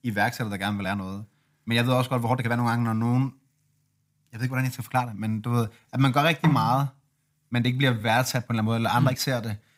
i der gerne vil lære noget. Men jeg ved også godt hvor hårdt det kan være nogle gange når nogen. Jeg ved ikke hvordan jeg skal forklare det, men du ved, at man gør rigtig meget, men det ikke bliver værdsat på en eller anden måde eller andre ikke ser det.